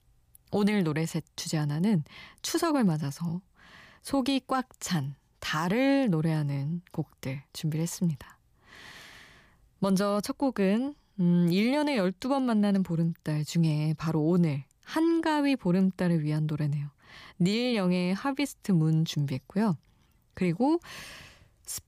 오늘 노래 셋 주제 하나는 추석을 맞아서 속이 꽉찬 달을 노래하는 곡들 준비를 했습니다. 먼저 첫 곡은 음 1년에 12번 만나는 보름달 중에 바로 오늘 한가위 보름달을 위한 노래네요. 닐영의 하비스트 문 준비했고요. 그리고